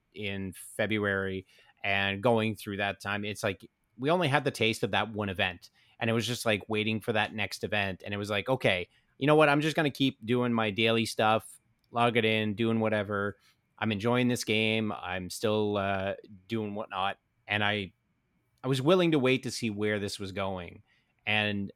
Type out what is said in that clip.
in February and going through that time, it's like we only had the taste of that one event. And it was just like waiting for that next event. And it was like, okay, you know what? I'm just gonna keep doing my daily stuff, log it in, doing whatever. I'm enjoying this game. I'm still uh, doing whatnot. And i I was willing to wait to see where this was going. And